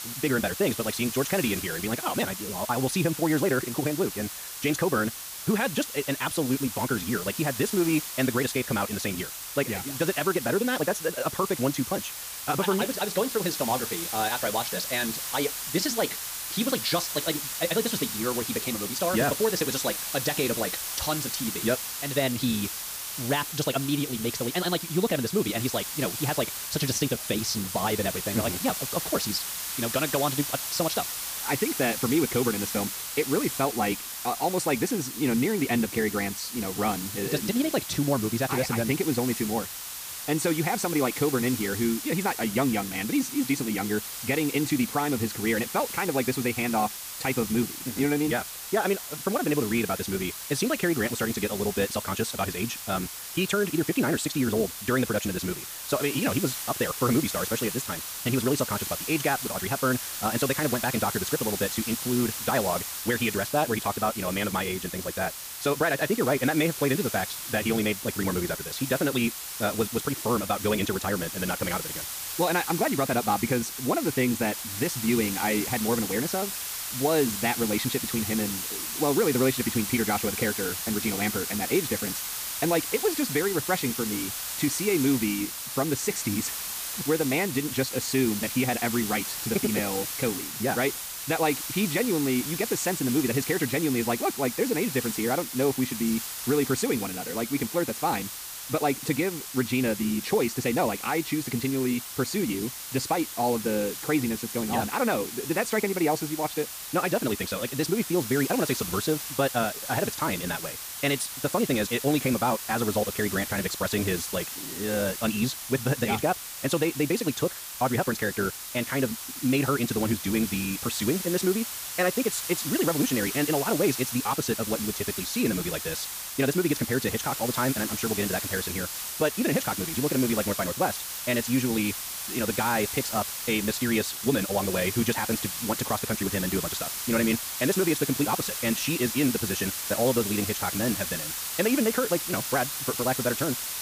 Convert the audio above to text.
bigger and better things. But like seeing George Kennedy in here and being like, oh man, I you know, I will see him four years later in Cool Hand Luke, and James Coburn. Who had just a, an absolutely bonkers year? Like he had this movie and The Great Escape come out in the same year. Like, yeah, yeah. does it ever get better than that? Like, that's a perfect one-two punch. Uh, but for I, me, I was I was going through his filmography uh, after I watched this, and I this is like he was like just like I mean I, I feel like this was the year where he became a movie star. Yeah. Before this, it was just like a decade of like tons of TV. Yep. And then he. Rap just like immediately makes the lead. And, and like you look at him in this movie, and he's like, you know, he has like such a distinctive face and vibe and everything. they like, mm-hmm. yeah, of, of course, he's, you know, gonna go on to do uh, so much stuff. I think that for me, with Coburn in this film, it really felt like uh, almost like this is, you know, nearing the end of Cary Grant's, you know, run. Does, didn't he make like two more movies after this? I, and I then- think it was only two more. And so you have somebody like Coburn in here who, you know, he's not a young, young man, but he's he's decently younger getting into the prime of his career. And it felt kind of like this was a handoff type of movie. Mm-hmm. You know what I mean? Yeah. Yeah. I mean, from what I've been able to read about this movie, it seemed like Cary Grant was starting to get a little bit self-conscious about his age. Um, he turned either 59 or 60 years old during the production of this movie. So, I mean, you know, he was up there for a movie star, especially at this time. And he was really self conscious about the age gap with Audrey Hepburn, uh, and so they kind of went back and doctored the script a little bit to include dialogue where he addressed that, where he talked about you know a man of my age and things like that. So, Brad, I, th- I think you're right, and that may have played into the fact that he only made like three more movies after this. He definitely uh, was was pretty firm about going into retirement and then not coming out of it again. Well, and I, I'm glad you brought that up, Bob, because one of the things that this viewing I had more of an awareness of was that relationship between him and, well, really the relationship between Peter Joshua, the character, and Regina Lampert and that age difference. And like, it was just very refreshing for me to see a movie from the 60s where the man didn't just assume that he had every right to the female co-lead yeah right that like he genuinely you get the sense in the movie that his character genuinely is like look like there's an age difference here i don't know if we should be really pursuing one another like we can flirt that's fine but like to give Regina the choice to say no, like I choose to continually pursue you despite all of the craziness that's going yeah. on. I don't know. D- did that strike anybody else as you watched it? No, I definitely think so. Like this movie feels very—I don't want to say subversive, but uh, ahead of its time in that way. And it's the funny thing is it only came about as a result of Cary Grant kind of expressing his like uh, unease with the the yeah. age gap. And so they they basically took Audrey Hepburn's character and kind of made her into the one who's doing the pursuing in this movie. And I think it's it's really revolutionary. And in a lot of ways, it's the opposite of what you would typically see in a movie like this. You know, this movie gets compared to Hitchcock all the time, and I'm, I'm sure we'll get into that comparison here. But even in Hitchcock movies, you look at a movie like North by Northwest, and it's usually, you know, the guy picks up. A mysterious woman along the way who just happens to want to cross the country with him and do a bunch of stuff. You know what I mean? And this movie, it's the complete opposite. And she is in the position that all of those leading Hitchcock men have been in. And they even make her, like, you know, Brad, for, for lack of a better term,